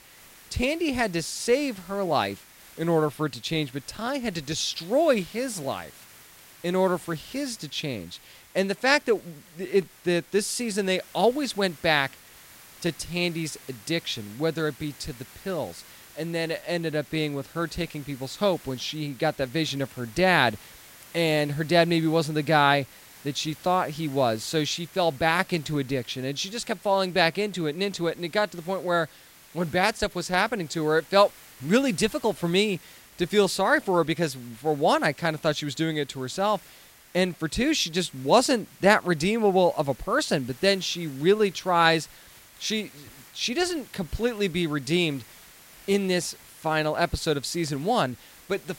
Tandy had to save her life. In order for it to change, but Ty had to destroy his life in order for his to change. And the fact that, it, that this season they always went back to Tandy's addiction, whether it be to the pills. And then it ended up being with her taking people's hope when she got that vision of her dad. And her dad maybe wasn't the guy that she thought he was. So she fell back into addiction and she just kept falling back into it and into it. And it got to the point where when bad stuff was happening to her, it felt really difficult for me to feel sorry for her because for one i kind of thought she was doing it to herself and for two she just wasn't that redeemable of a person but then she really tries she she doesn't completely be redeemed in this final episode of season one but the